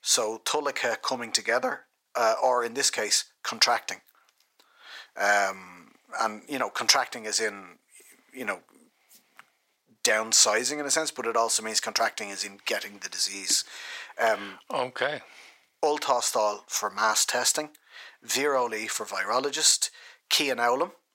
so tullag coming together, uh, or in this case, contracting. Um, and you know, contracting is in, you know, downsizing in a sense. But it also means contracting is in getting the disease. Um, okay. Ultostol for mass testing viroli for virologist kean